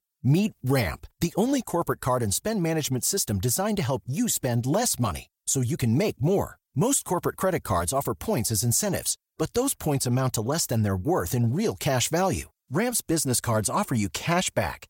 meet ramp the only corporate card and spend management system designed to help you spend less money so you can make more most corporate credit cards offer points as incentives but those points amount to less than their worth in real cash value ramp's business cards offer you cash back